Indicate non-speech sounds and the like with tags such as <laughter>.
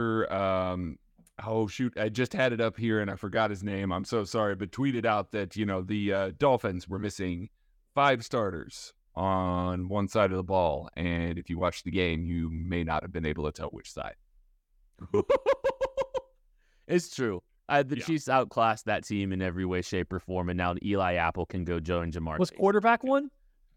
um, oh shoot, I just had it up here and I forgot his name, I'm so sorry, but tweeted out that, you know, the uh, Dolphins were missing five starters on one side of the ball, and if you watched the game, you may not have been able to tell which side. <laughs> <laughs> it's true. I had the yeah. Chiefs outclassed that team in every way, shape, or form, and now Eli Apple can go Joe and Jamar. Was quarterback one?